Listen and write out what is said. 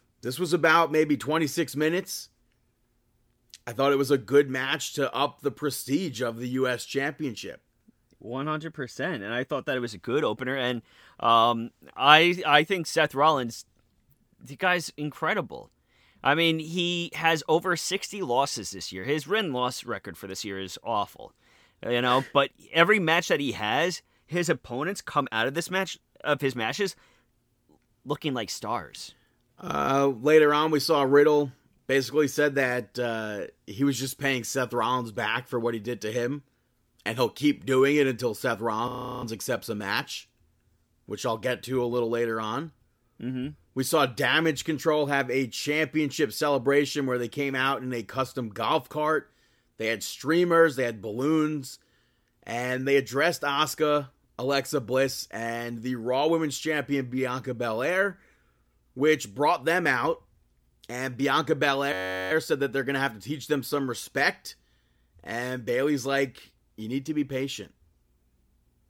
This was about maybe twenty six minutes. I thought it was a good match to up the prestige of the U.S. Championship, one hundred percent. And I thought that it was a good opener. And um, I I think Seth Rollins, the guy's incredible. I mean, he has over 60 losses this year. His win loss record for this year is awful. You know, but every match that he has, his opponents come out of this match, of his matches, looking like stars. Uh, Later on, we saw Riddle basically said that uh, he was just paying Seth Rollins back for what he did to him, and he'll keep doing it until Seth Rollins accepts a match, which I'll get to a little later on. Mm hmm. We saw Damage Control have a championship celebration where they came out in a custom golf cart. They had streamers, they had balloons, and they addressed Oscar, Alexa Bliss, and the Raw Women's Champion Bianca Belair, which brought them out and Bianca Belair said that they're going to have to teach them some respect. And Bailey's like, "You need to be patient."